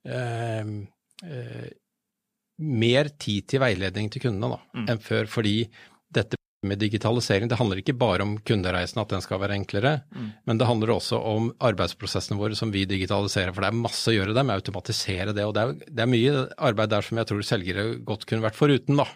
uh, mer tid til veiledning til kundene da, mm. enn før. fordi dette... Med digitalisering, det handler ikke bare om kundereisen at den skal være enklere, mm. men det handler også om arbeidsprosessene våre som vi digitaliserer. For det er masse å gjøre det, med å automatisere det, og det er, det er mye arbeid der som jeg tror selgere godt kunne vært foruten, da.